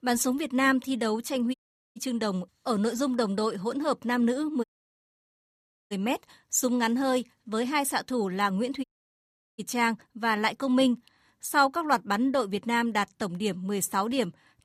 bắn súng Việt Nam thi đấu tranh huy chương đồng ở nội dung đồng đội hỗn hợp nam nữ 10m, súng ngắn hơi với hai xạ thủ là Nguyễn Thùy Trang và Lại Công Minh. Sau các loạt bắn đội Việt Nam đạt tổng điểm 16 điểm,